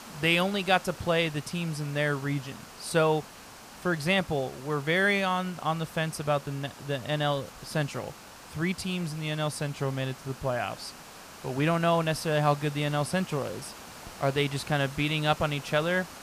they only got to play the teams in their region. So, for example, we're very on, on the fence about the the NL Central. Three teams in the NL Central made it to the playoffs. But we don't know necessarily how good the NL Central is. Are they just kind of beating up on each other